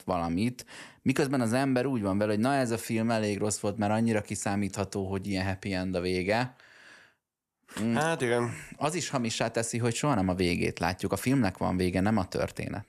valamit, Miközben az ember úgy van vele, hogy na, ez a film elég rossz volt, mert annyira kiszámítható, hogy ilyen happy end a vége. Hát igen. Az is mi teszi, hogy soha nem a végét látjuk. A filmnek van vége, nem a